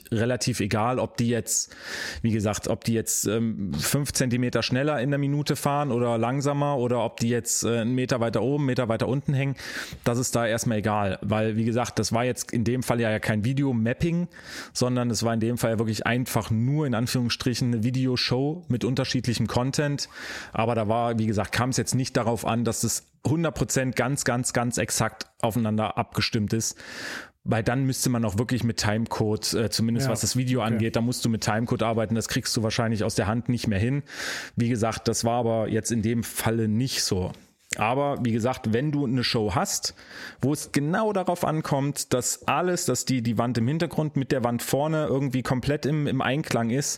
relativ egal, ob die jetzt, wie gesagt, ob die jetzt ähm, fünf Zentimeter schneller in der Minute fahren oder langsamer oder ob die jetzt äh, einen Meter weiter oben, einen Meter weiter unten hängen. Das ist da erstmal egal. Weil, wie gesagt, das war jetzt in dem Fall ja, ja kein Video-Mapping, sondern es war in dem Fall ja wirklich einfach nur in Anführungsstrichen eine Videoshow mit unterschiedlichem Content. Aber da war, wie gesagt, kam es jetzt nicht darauf an, dass das 100 ganz, ganz, ganz exakt aufeinander abgestimmt ist. Weil dann müsste man auch wirklich mit Timecode, äh, zumindest ja. was das Video okay. angeht, da musst du mit Timecode arbeiten. Das kriegst du wahrscheinlich aus der Hand nicht mehr hin. Wie gesagt, das war aber jetzt in dem Falle nicht so. Aber wie gesagt, wenn du eine Show hast, wo es genau darauf ankommt, dass alles, dass die, die Wand im Hintergrund mit der Wand vorne irgendwie komplett im, im Einklang ist,